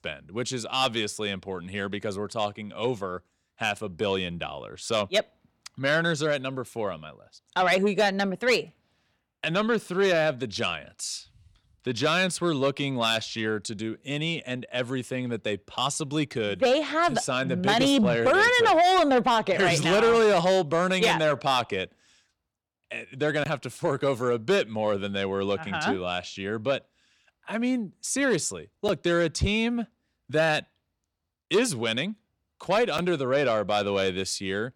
which is obviously important here because we're talking over half a billion dollars. So, yep, Mariners are at number four on my list. All right, who you got at number three? At number three, I have the Giants. The Giants were looking last year to do any and everything that they possibly could. They have to sign the money burning a hole in their pocket There's right There's literally a hole burning yeah. in their pocket. They're going to have to fork over a bit more than they were looking uh-huh. to last year, but I mean, seriously, look, they're a team that is winning, quite under the radar, by the way, this year,